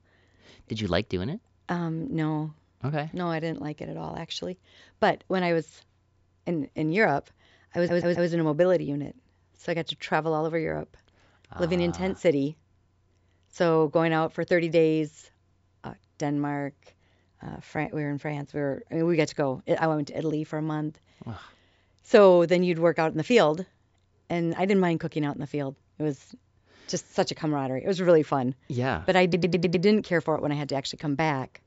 Did you like doing it? Um, no. Okay. No, I didn't like it at all, actually. But when I was in in Europe, I was in a mobility unit, so I got to travel all over Europe, living uh. in tent city. So going out for thirty days, uh, Denmark, uh, Fran- We were in France. We were. I mean, we got to go. I went to Italy for a month. Ugh. So then you'd work out in the field, and I didn't mind cooking out in the field. It was just such a camaraderie. It was really fun. Yeah. But I didn't care for it when I had to actually come back